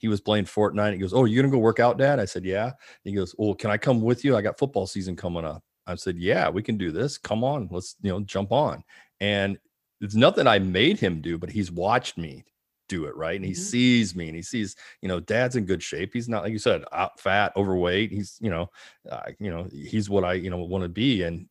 was playing fortnite he goes oh you're gonna go work out dad i said yeah and he goes oh well, can i come with you i got football season coming up i said yeah we can do this come on let's you know jump on and it's nothing i made him do but he's watched me do it right and he mm-hmm. sees me and he sees you know dad's in good shape he's not like you said fat overweight he's you know uh, you know he's what i you know want to be and